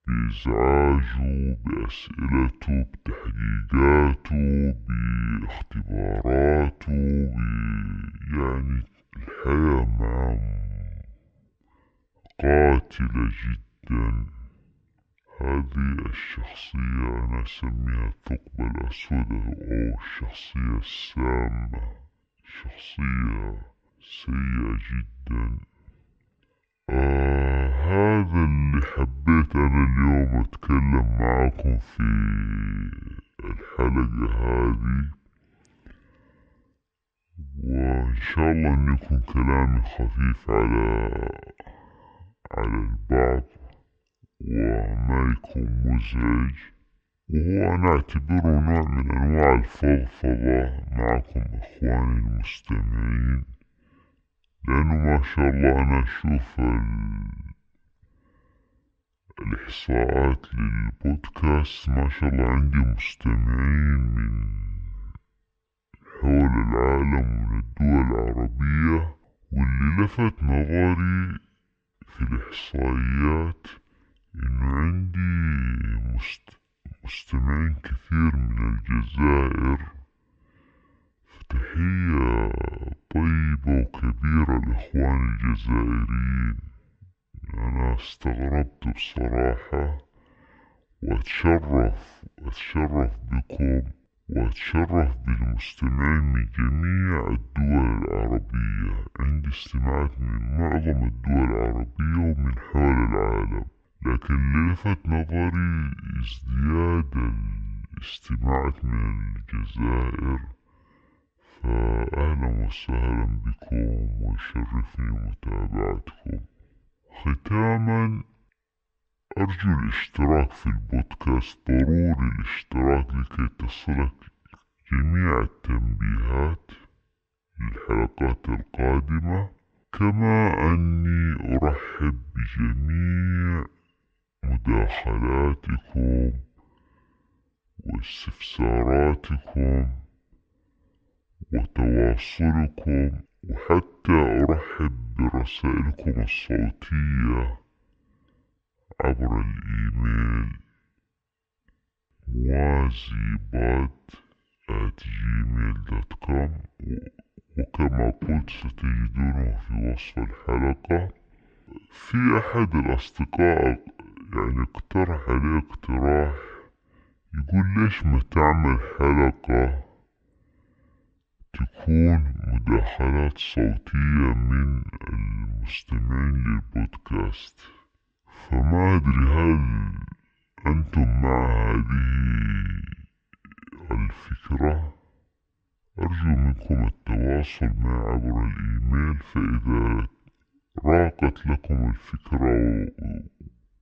بإزعاجه باسئلته بتحقيقاته باختباراته بي... يعني الحياة مع قاتلة جدا هذه الشخصية انا أسميها الثقب الأسود او الشخصية السامة شخصية سيئة جدا آه هذا اللي حبيت أنا اليوم أتكلم معاكم في الحلقة هذه وإن شاء الله أن يكون كلامي خفيف على, على البعض وما يكون مزعج وهو أنا أعتبره نوع من أنواع الفضفضة معكم إخواني المستمعين لأنه ما شاء الله أنا أشوف الإحصاءات للبودكاست ما شاء الله عندي مستمعين من حول العالم ومن الدول العربية واللي لفت نظري في الإحصائيات أنه عندي مست مستمعين كثير من الجزائر. فتحية طيبة وكبيرة لإخواني الجزائريين. أنا استغربت بصراحة. وأتشرف أتشرف بكم وأتشرف بالمستمعين من جميع الدول العربية. عندي استماعات من معظم الدول العربية ومن حول العالم. لكن اللي لفت نظري إزدياد الإستماعات من الجزائر. فأهلا وسهلا بكم ويشرفني متابعتكم. ختاما أرجو الإشتراك في البودكاست ضروري الإشتراك لكي تصلك جميع التنبيهات. للحلقات القادمة كما أني أرحب بجميع مداخلاتكم واستفساراتكم وتواصلكم وحتى أرحب برسائلكم الصوتية عبر الإيميل موازي باد gmail.com وكما قلت ستجدونه في وصف الحلقة في أحد الأصدقاء يعني اقترح عليه اقتراح يقول ليش ما تعمل حلقة تكون مداخلات صوتية من المستمعين للبودكاست فما ادري هل انتم مع هذه الفكره ارجو منكم التواصل معي عبر الايميل فاذا راقت لكم الفكره